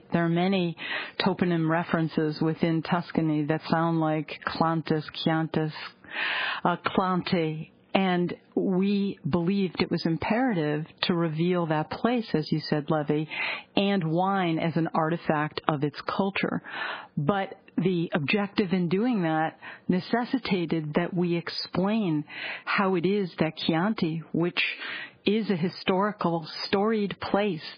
There are many toponym references within Tuscany that sound like Clantis, Chiantis. A uh, Clante, and we believed it was imperative to reveal that place, as you said, levy, and wine as an artifact of its culture, but the objective in doing that necessitated that we explain how it is that Chianti, which is a historical, storied place